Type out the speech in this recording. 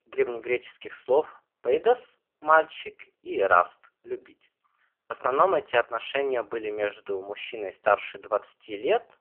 древнегреческих слов «пейдос» – «мальчик» и «раст» – «любить». В основном эти отношения были между мужчиной старше 20 лет,